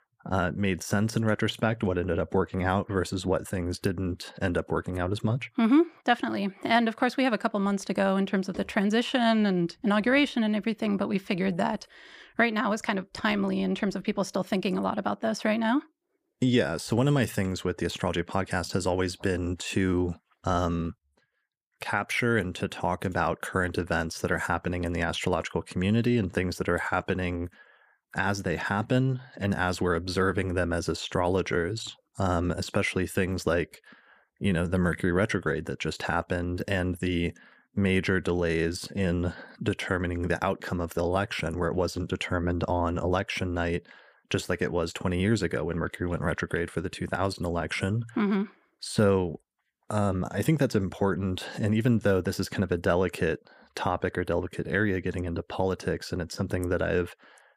uh, made sense in retrospect, what ended up working out versus what things didn't end up working out as much. Mm-hmm, definitely. And of course, we have a couple months to go in terms of the transition and inauguration and everything, but we figured that right now is kind of timely in terms of people still thinking a lot about this right now. Yeah. So one of my things with the astrology podcast has always been to um, capture and to talk about current events that are happening in the astrological community and things that are happening as they happen and as we're observing them as astrologers, um, especially things like, you know, the Mercury retrograde that just happened and the major delays in determining the outcome of the election, where it wasn't determined on election night just like it was 20 years ago when mercury went retrograde for the 2000 election mm-hmm. so um, i think that's important and even though this is kind of a delicate topic or delicate area getting into politics and it's something that i've